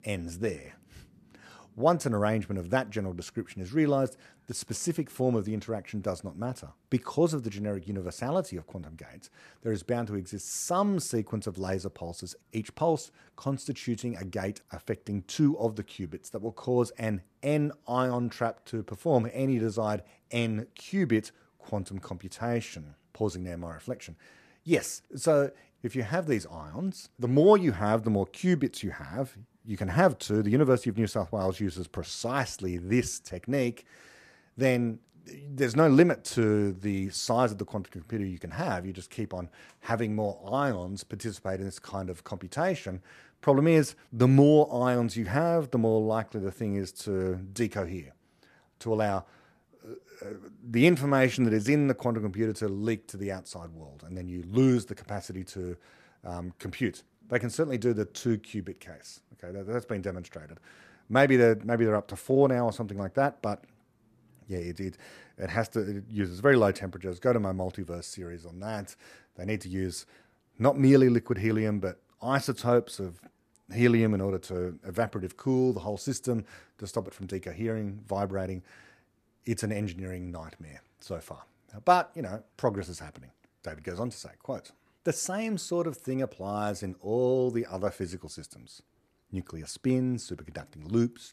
ends there. Once an arrangement of that general description is realized, the specific form of the interaction does not matter. Because of the generic universality of quantum gates, there is bound to exist some sequence of laser pulses, each pulse constituting a gate affecting two of the qubits that will cause an n ion trap to perform any desired n qubit quantum computation. Pausing there, my reflection. Yes, so if you have these ions, the more you have, the more qubits you have. You can have to, the University of New South Wales uses precisely this technique. Then there's no limit to the size of the quantum computer you can have. You just keep on having more ions participate in this kind of computation. Problem is, the more ions you have, the more likely the thing is to decohere, to allow the information that is in the quantum computer to leak to the outside world. And then you lose the capacity to um, compute. They can certainly do the two qubit case. Okay? that's been demonstrated. Maybe they're maybe they're up to four now or something like that. But yeah, it It, it has to, It uses very low temperatures. Go to my multiverse series on that. They need to use not merely liquid helium but isotopes of helium in order to evaporative cool the whole system to stop it from decohering, vibrating. It's an engineering nightmare so far. But you know, progress is happening. David goes on to say, "Quote." The same sort of thing applies in all the other physical systems: nuclear spins, superconducting loops,